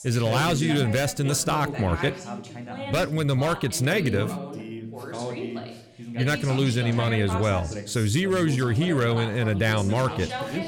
is it allows you to invest in the stock market, but when the market's negative, you're not going to lose any money as well. So zero's your hero in, in a down market.